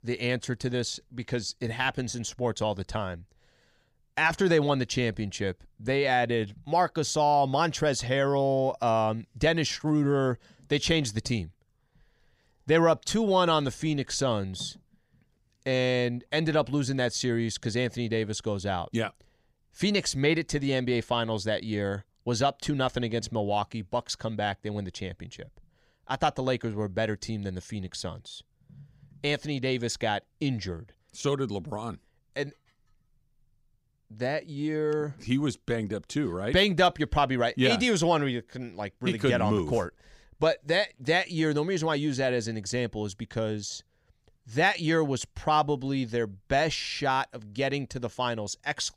the answer to this because it happens in sports all the time. After they won the championship, they added Marcus Montrez Montrezl Harrell, um, Dennis Schroder. They changed the team. They were up two one on the Phoenix Suns and ended up losing that series because Anthony Davis goes out. Yeah. Phoenix made it to the NBA Finals that year, was up 2 nothing against Milwaukee. Bucks come back, they win the championship. I thought the Lakers were a better team than the Phoenix Suns. Anthony Davis got injured. So did LeBron. And that year He was banged up too, right? Banged up, you're probably right. A yeah. D was the one where you couldn't like really couldn't get move. on the court. But that that year, the only reason why I use that as an example is because that year was probably their best shot of getting to the finals,